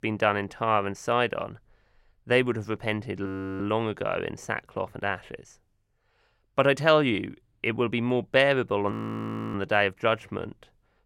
been done in Tyre and Sidon, they would have repented long ago in sackcloth and ashes. But I tell you, it will be more bearable on the day of judgment